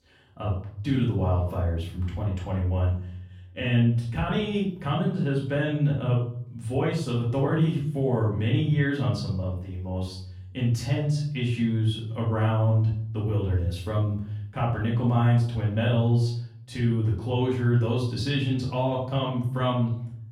uh, due to the wildfires from 2021. And Connie Cummins has been a voice of authority for many years on some of the most intense issues around the wilderness, from copper nickel mines, twin metals to the closure those decisions all come from